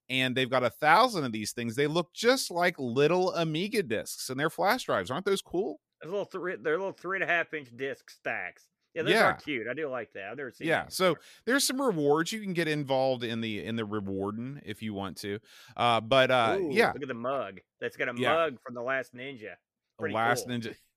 And they've got a thousand of these things. They look just like little Amiga discs and their flash drives. Aren't those cool? Those little three, they're little three and a half inch disc stacks. Yeah, they yeah. are cute. I do like that. I've never seen yeah. So there's some rewards. You can get involved in the, in the rewarding if you want to. Uh, but uh, Ooh, yeah. Look at the mug. That's got a yeah. mug from the last ninja. The last cool. ninja.